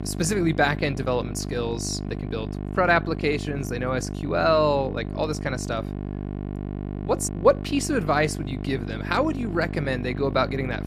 specifically back end development skills they can build crud applications they know sql like all this kind of stuff what's what piece of advice would you give them how would you recommend they go about getting that